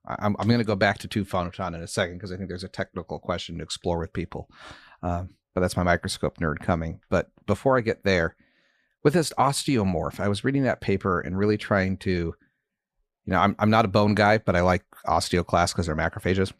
I'm, I'm going to go back to two phonoton in a second because I think there's a technical question to explore with people. Uh, but that's my microscope nerd coming. But before I get there, with this osteomorph, I was reading that paper and really trying to, you know, I'm, I'm not a bone guy, but I like osteoclasts because they're macrophages.